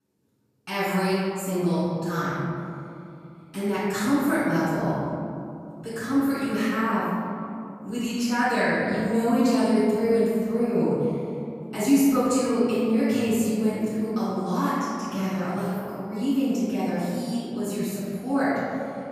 Every single time. And that comfort level, the comfort you have with each other, you know each other through and through. As you spoke to, in your case, you went through a lot together, a lot of grieving together. He was your support